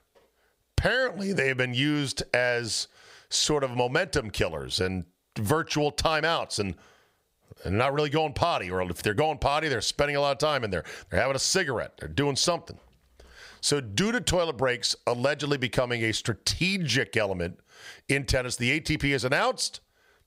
Apparently, they have been used as sort of momentum killers and virtual timeouts, and, and not really going potty. Or if they're going potty, they're spending a lot of time in there. They're having a cigarette. They're doing something. So, due to toilet breaks allegedly becoming a strategic element in tennis, the ATP has announced